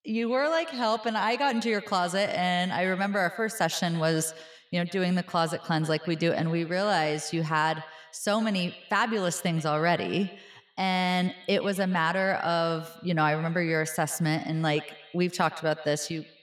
you were like help and I got into your closet and I remember our first session was, you know, doing the closet cleanse like we do and we realized you had so many fabulous things already and it was a matter of, you know, I remember your assessment and like we've talked about this, you